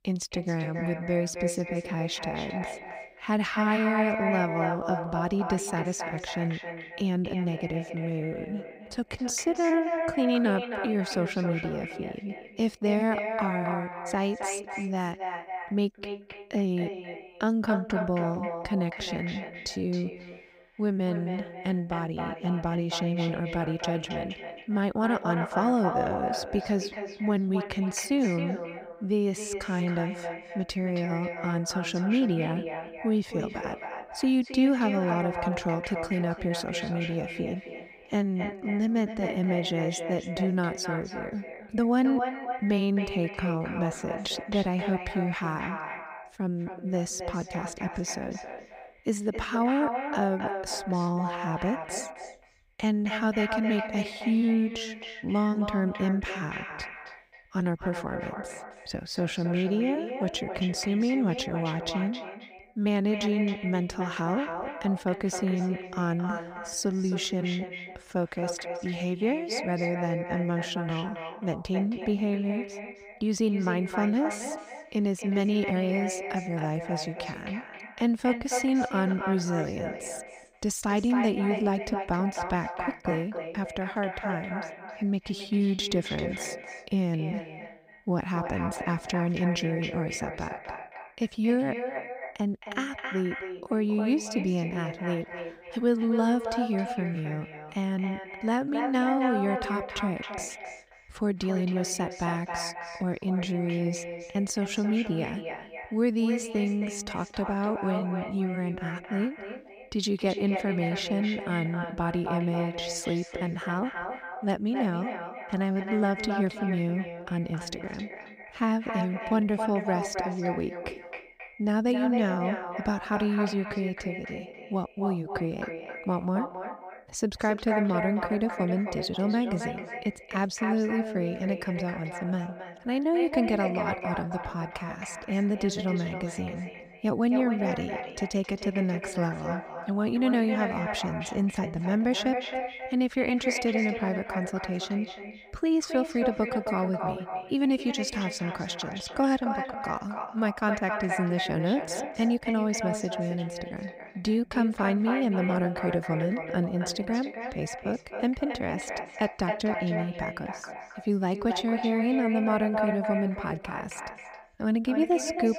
Instagram with very specific hashtags had higher level of body dissatisfaction and a negative mood. So consider cleaning up your social media feed. If there are sites that make a uncomfortable connection to women and body and body shaming or body judgment, you might want to unfollow those because when we consume this kind of material on social media, we feel bad. So, you do have a lot of control to clean up your social media feed and limit the images that do not serve you. The one main take home message that I hope you have from this podcast episode is the power of small habits and how they can make a huge long term impact on our performance. So, social media, what you're consuming, what you're watching. Managing mental health and focusing on solution focused behaviors rather than emotional venting behaviors. Using mindfulness in as many areas of your life as you can and focusing on resilience. Deciding that you'd like to bounce back quickly after hard times can make a huge difference in what happens after an injury or a setback. If you're an athlete, or you used to be an athlete, I would love to hear from you and let me know your top tricks for dealing with setbacks or injuries and social media. Were these things talked about when you were an athlete? Did you get information on body image, sleep, and health? Let me know and I would love to hear from you on Instagram. Have a wonderful rest of your week. Now that you know about how to use your creativity, what will you create? Want more? Subscribe to the Modern Creative Woman Digital Magazine. It's absolutely free and it comes out once a month. And I know you can get a lot out of the podcast and the digital magazine. Yet when you're ready to take it to the next level, I want you to know you have options inside the membership. And if you're interested in a private consultation, please feel free to book a call with me even if you just have some questions go ahead and book a call my contact is in the show notes and you can always message me on instagram do come find me and the modern creative woman on instagram facebook and pinterest at dr amy bakos if you like what you're hearing on the modern creative woman podcast i want to give you the scoop